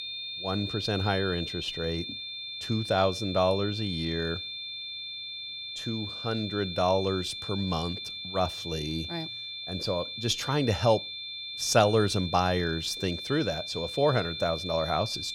1% higher interest rate, $2,000 a year, $200 per month, roughly. Right. And so, just trying to help sellers and buyers think through that so a four hundred thousand dollar house is